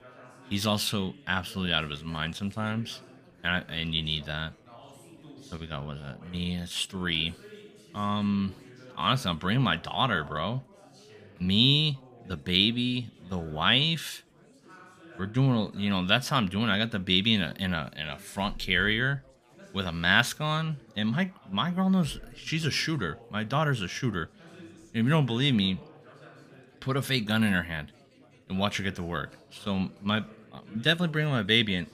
He's also absolutely out of his mind sometimes, and I, and you need that. So we got what's that? Me as three. Um, honestly, I'm bringing my daughter, bro me the baby the wife we're doing you know that's how I'm doing I got the baby in a in a in a front carrier with a mask on and my my girl knows she's a shooter my daughter's a shooter and if you don't believe me put a fake gun in her hand and watch her get to work so my I'm definitely bring my baby and